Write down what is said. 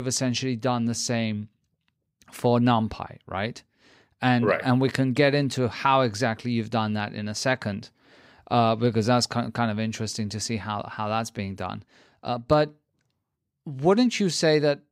essentially done the same for NumPy, right? And, right. and we can get into how exactly you've done that in a second. Uh, because that's kind of interesting to see how, how that's being done. Uh, but wouldn't you say that,